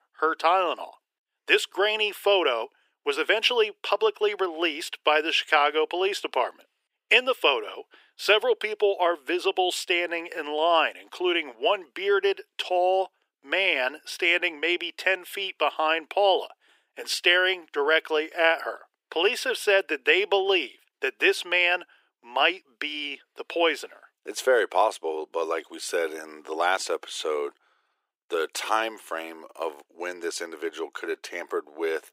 her Tylenol. This grainy photo was eventually publicly released by the Chicago Police Department. In the photo, Several people are visible standing in line, including one bearded, tall man standing maybe 10 feet behind Paula and staring directly at her. Police have said that they believe that this man might be the poisoner. It's very possible, but like we said in the last episode, the time frame of when this individual could have tampered with